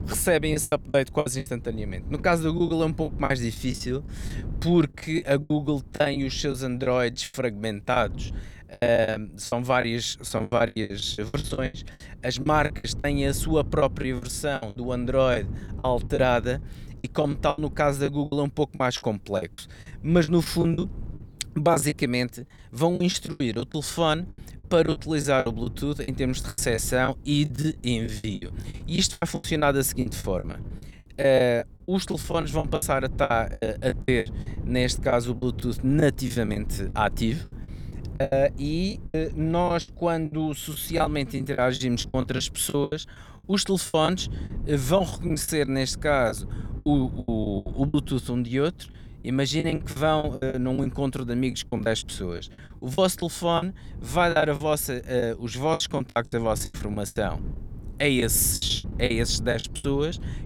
Recebem esse update quase instantaneamente. No caso da Google é um pouco mais difícil, porque a Google tem os seus Androids fragmentados. Uh, são, várias, são várias versões. As marcas têm a sua própria versão do Android alterada, e, como tal, no caso da Google é um pouco mais complexo. Mas, no fundo, basicamente, vão instruir o telefone. Para utilizar o Bluetooth em termos de recepção e de envio. E isto vai funcionar da seguinte forma: uh, os telefones vão passar a, tá, uh, a ter, neste caso, o Bluetooth nativamente ativo, uh, e uh, nós, quando socialmente interagimos com outras pessoas, os telefones uh, vão reconhecer, neste caso, o, o, o Bluetooth um de outro. Imaginem que vão uh, num encontro de amigos com 10 pessoas. O vosso telefone vai dar a vossa, uh, os vossos contactos, a vossa informação a é esses 10 é esses pessoas